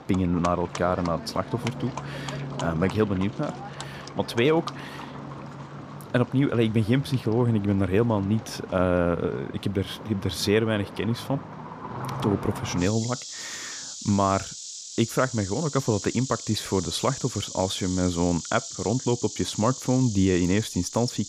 pingen naar elkaar en naar het slachtoffer toe, uh, ben ik heel benieuwd naar. Maar twee ook. En opnieuw, ik ben geen psycholoog en ik ben er helemaal niet, uh, ik, heb er, ik heb er zeer weinig kennis van, toch op professioneel vlak. Maar ik vraag me gewoon ook af wat de impact is voor de slachtoffers als je met zo'n app rondloopt op je smartphone, die je in eerste instantie